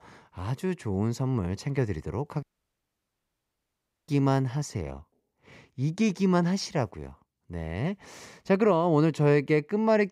아주 좋은 선물 챙겨드리도록 하겠습니다. 이기기만 하세요. 이기기만 하시라고요 네. 자, 그럼 오늘 저에게